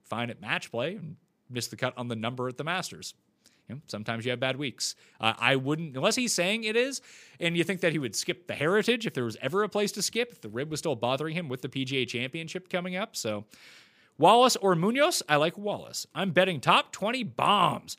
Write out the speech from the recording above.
fine at match play and. Missed the cut on the number at the Masters. You know, sometimes you have bad weeks. Uh, I wouldn't, unless he's saying it is, and you think that he would skip the Heritage if there was ever a place to skip, if the rib was still bothering him with the PGA Championship coming up. So, Wallace or Munoz, I like Wallace. I'm betting top 20 bombs.